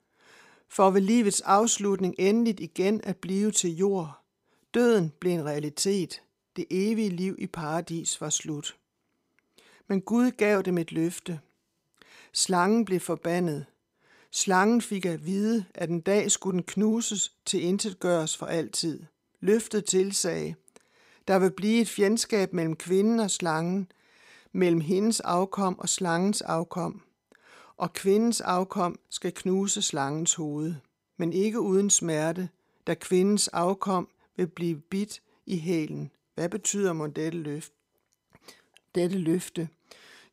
For ved livets afslutning endeligt igen at blive til jord? Døden blev en realitet. Det evige liv i paradis var slut. Men Gud gav dem et løfte. Slangen blev forbandet. Slangen fik at vide, at en dag skulle den knuses til gøres for altid. Løftet tilsagde. Der vil blive et fjendskab mellem kvinden og slangen, mellem hendes afkom og slangens afkom. Og kvindens afkom skal knuse slangens hoved, men ikke uden smerte, da kvindens afkom vil blive bit i hælen. Hvad betyder mon dette, løft? dette løfte?